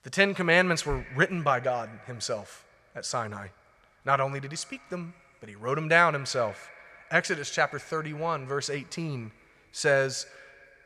the Ten Commandments were written by God Himself at Sinai. Not only did He speak them, but He wrote them down Himself. Exodus chapter 31, verse 18 says,